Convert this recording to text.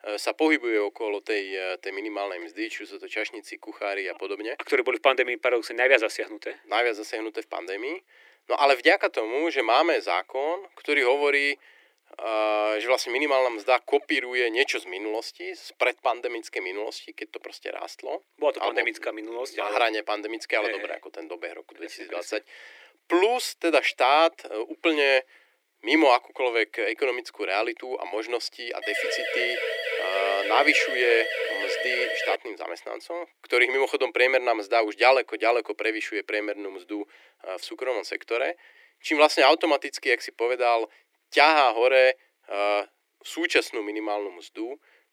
sa pohybuje okolo tej tej minimálnej mzdy čo sú to chašnici, kuchári a podobne, a ktoré boli v pandémii paradoxne najviac zasiahnuté, najviac zasiahnuté v pandémii. No ale vďaka tomu, že máme zákon, ktorý hovorí, uh, že vlastne minimálna mzda kopíruje niečo z minulosti, z predpandemickej minulosti, keď to proste rástlo. Bola to pandemická Albo minulosť, a ale... hranie pandemické, ale dobre ako ten dobeh roku 2020. Kresne. Plus teda štát uh, úplne mimo akúkoľvek ekonomickú realitu a možnosti a deficity navyšuje mzdy štátnym zamestnancom, ktorých mimochodom priemerná mzda už ďaleko, ďaleko prevyšuje priemernú mzdu v súkromnom sektore, čím vlastne automaticky, ak si povedal, ťahá hore súčasnú minimálnu mzdu,